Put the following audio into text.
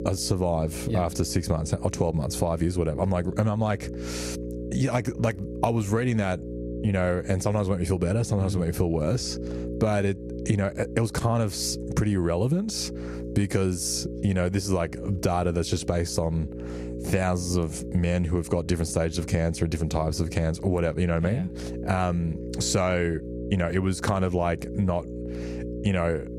survive yeah. after six months or 12 months, five years, whatever? I'm like, and I'm like, yeah, like, like I was reading that, you know, and sometimes it made me feel better, sometimes mm-hmm. it made me feel worse, but it, you know, it, it was kind of pretty irrelevant because, you know, this is like data that's just based on. Thousands of men who have got different stages of cancer, different types of cancer, or whatever you know what I mean. Yeah. Um, So you know it was kind of like not, you know,